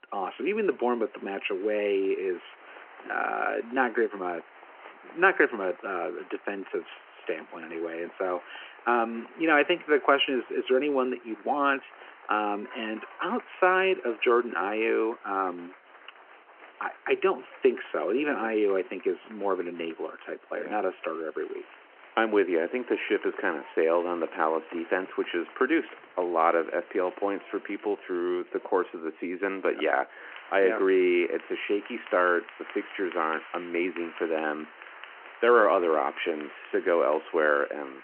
awesome. Even the Bournemouth match away is uh not great from a not great from a, a defensive standpoint anyway. And so um, you know, I think the question is, is there anyone that you'd want? Um, and outside of Jordan Ayu, um I don't think so, and even IU I think is more of an enabler type player, yeah. not a starter every week. I'm with you. I think the ship has kind of sailed on the Palace defense, which has produced a lot of FPL points for people through the course of the season. But yeah, yeah I yeah. agree. It's a shaky start. The fixtures aren't amazing for them. There are other options to so go elsewhere, and,